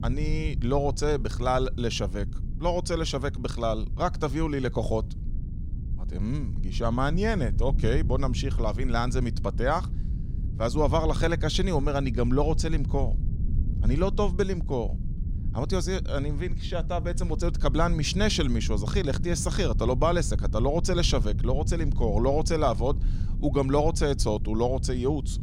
אני לא רוצה בכלל לשווק. לא רוצה לשווק בכלל, רק תביאו לי לקוחות. אמרתי, גישה מעניינת, אוקיי, בוא נמשיך להבין לאן זה מתפתח. ואז הוא עבר לחלק השני, הוא אומר, אני גם לא רוצה למכור. אני לא טוב בלמכור. אמרתי, אז אני מבין שאתה בעצם רוצה להיות קבלן משנה של מישהו, אז אחי, לך תהיה שכיר, אתה לא בעל עסק, אתה לא רוצה לשווק, לא רוצה למכור, לא רוצה לעבוד. הוא גם לא רוצה עצות, הוא לא רוצה ייעוץ,